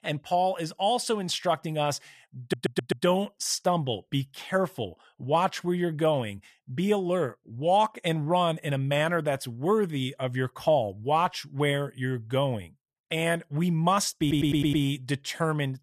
And Paul is also instructing us, don't stumble. Be careful. Watch where you're going. Be alert. Walk and run in a manner that's worthy of your call. Watch where you're going. And we must be determined